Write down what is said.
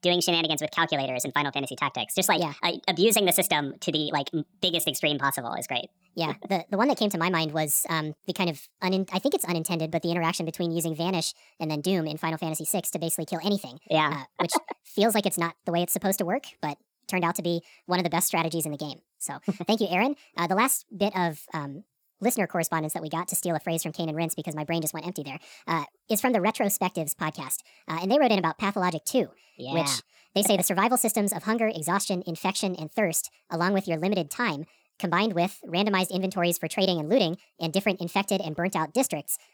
doing shenanigans with calculators and Final Fantasy Tactics, just like yeah. uh, abusing the system to the like biggest extreme possible is great. Yeah, the the one that came to my mind was um, the kind of unin- I think it's unintended, but the interaction between using vanish and then doom in final fantasy VI to basically kill anything. Yeah. uh, which feels like it's not the way it's supposed to work, but turned out to be one of the best strategies in the game. So, thank you Aaron. Uh the last bit of um listener correspondence that we got to steal a phrase from Kane and Rince because my brain just went empty there uh is from the retrospectives podcast. Uh, and they wrote in about Pathologic 2. Yeah. which they say the survival systems of hunger exhaustion infection and thirst along with your limited time combined with randomized inventories for trading and looting and different infected and burnt out districts